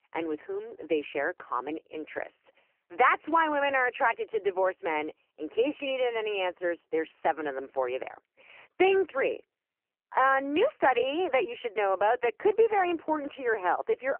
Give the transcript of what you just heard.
and with whom they share common interests. That's why women are attracted to divorced men. In case you needed any answers, there's seven of them for you there. Thing three a new study that you should know about that could be very important to your health. If you're